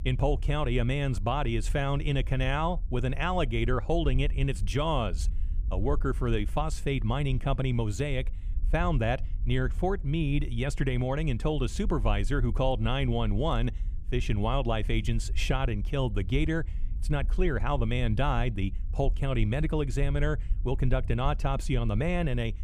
In Polk County, a man's body is found in a canal with an alligator holding it in its jaws. A worker for the phosphate mining company Mosaic found that near Fort Meade yesterday morning and told a supervisor who called 911. Fish and wildlife agents shot and killed the gator. It's not clear how the man died. The Polk County medical examiner will conduct an autopsy on the man and a